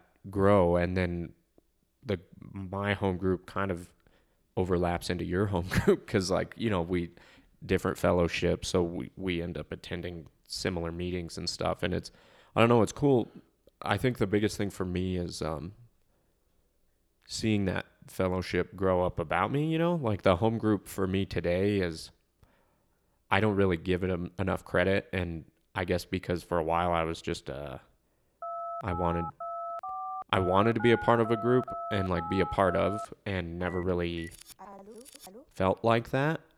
grow and then the my home group kind of overlaps into your home group because like you know we different fellowships so we, we end up attending similar meetings and stuff and it's i don't know it's cool i think the biggest thing for me is um seeing that fellowship grow up about me you know like the home group for me today is i don't really give it a, enough credit and i guess because for a while i was just uh, i wanted i wanted to be a part of a group and like be a part of and never really felt like that